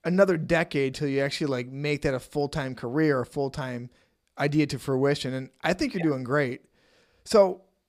another decade till you actually like make that a full-time career, a full-time idea to fruition. and i think you're yeah. doing great. So